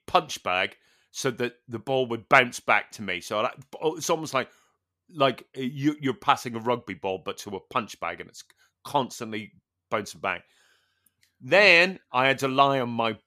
punch bag so that the ball would bounce back to me so that, it's almost like like you, you're passing a rugby ball but to a punch bag and it's constantly bouncing back then oh. i had to lie on my